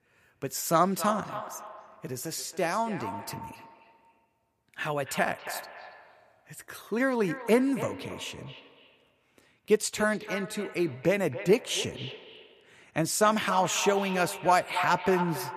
but sometimes it is astounding to me how a text that's clearly invocation gets turned into a benediction and somehow showing us what happens